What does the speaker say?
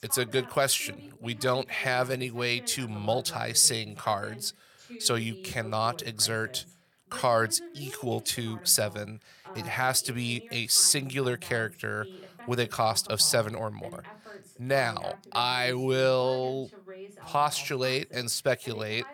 it's a good question we don't have any way to multi-sane cards so you cannot exert cards equal to seven it has to be a singular character with a cost of seven or more now i will Postulate and speculate,